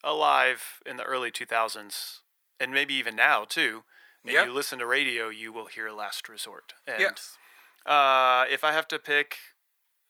alive in the early two thousands and maybe even now too if yep. you listen to radio you will hear last resort and, yes uh, if i have to pick